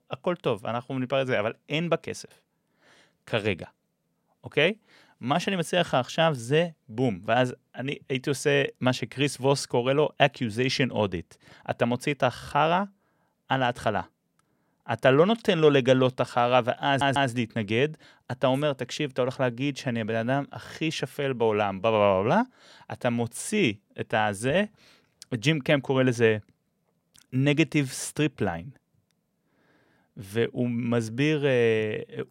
הכל טוב, אנחנו ניפרד את זה, אבל אין בה כסף. כרגע, אוקיי? מה שאני מציע לך עכשיו זה בום, ואז אני הייתי עושה מה שכריס ווס קורא לו accusation audit. אתה מוציא את החרא על ההתחלה. אתה לא נותן לו לגלות את החרא ואז להתנגד, אתה אומר, תקשיב, אתה הולך להגיד שאני הבן אדם הכי שפל בעולם, ב ב ב אתה מוציא את הזה, וג'ים קאם קורא לזה negative strip line, והוא מסביר,